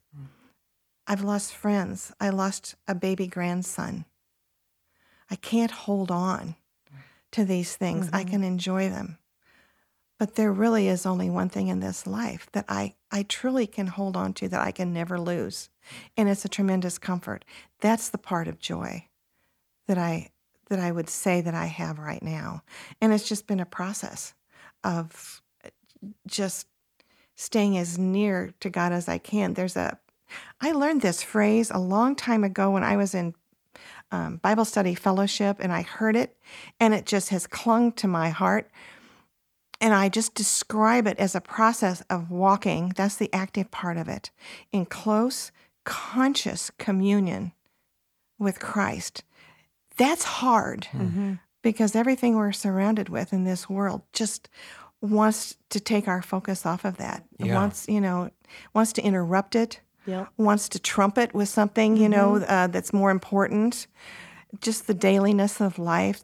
mm. i've lost friends i lost a baby grandson I can't hold on to these things mm-hmm. I can enjoy them but there really is only one thing in this life that I I truly can hold on to that I can never lose and it's a tremendous comfort that's the part of joy that I that I would say that I have right now and it's just been a process of just staying as near to God as I can there's a I learned this phrase a long time ago when I was in um, Bible study fellowship and I heard it and it just has clung to my heart and I just describe it as a process of walking. that's the active part of it in close conscious communion with Christ. That's hard mm-hmm. because everything we're surrounded with in this world just wants to take our focus off of that. It yeah. wants you know wants to interrupt it, Yep. wants to trumpet with something you mm-hmm. know uh, that's more important just the dailiness of life